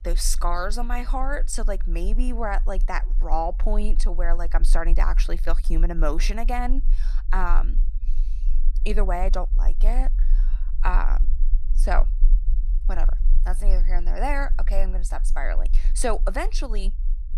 those scars on my heart so like maybe we're at like that raw point to where like i'm starting to actually feel human emotion again um either way i don't like it um so whatever that's neither here nor there okay i'm gonna stop spiraling so eventually